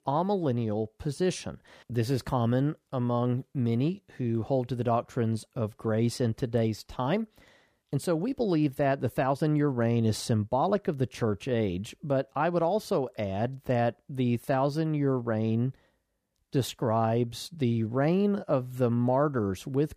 amillennial position. This is common among many who hold to the doctrines of grace in today's time. And so we believe that the thousand year reign is symbolic of the church age, but I would also add that the thousand year reign describes the reign of the martyrs with